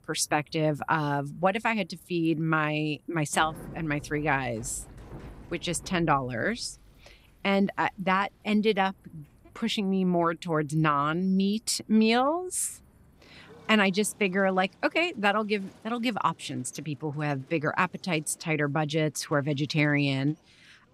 perspective of what if i had to feed my, myself and my three guys which is $10 and uh, that ended up pushing me more towards non meat meals and i just figure like okay that'll give that'll give options to people who have bigger appetites, tighter budgets, who are vegetarian.